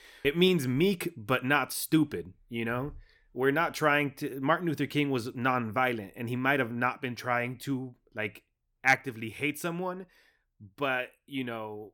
It means meek, but not stupid, you know. We're not trying to Martin Luther King was nonviolent, and he might have not been trying to like actively hate someone, but you know,